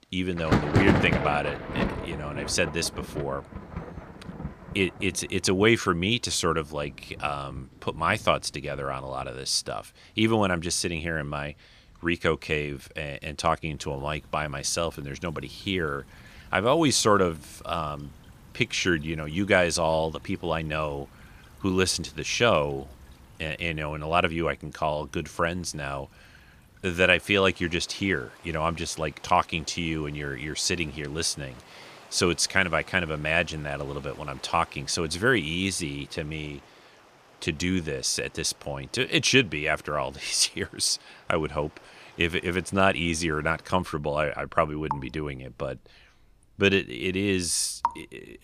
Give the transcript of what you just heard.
Even though, and the weird thing about it, you know, and I've said this before, it, it's it's a way for me to sort of like um, put my thoughts together on a lot of this stuff. Even when I'm just sitting here in my Rico cave and, and talking to a mic by myself, and there's nobody here, I've always sort of um, pictured, you know, you guys all, the people I know who listen to the show, and, and, you know, and a lot of you I can call good friends now that I feel like you're just here. you know, I'm just like talking to you and you're you're sitting here listening. So it's kind of I kind of imagine that a little bit when I'm talking. So it's very easy to me to do this at this point. It should be after all these years, I would hope. if, if it's not easy or not comfortable, I, I probably wouldn't be doing it. but but it it is